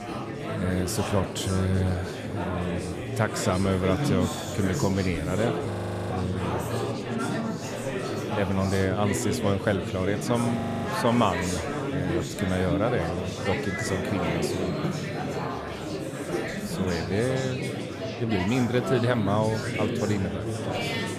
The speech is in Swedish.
eh, såklart eh, eh, tacksam över att jag kunde kombinera det. Eh, även om det anses vara en självklarhet som, som man eh, att kunna göra det och dock inte som kvinna så, eh, så är det Det blir mindre tid hemma och allt vad det innebär. Mm.